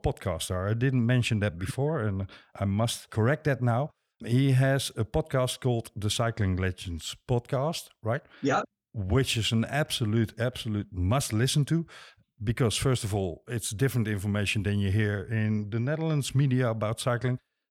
podcaster. I didn't mention that before and I must correct that now. He has a podcast called The Cycling Legends Podcast, right? Yeah. Which is an absolute, absolute must listen to because first of all, it's different information than you hear in the Netherlands media about cycling.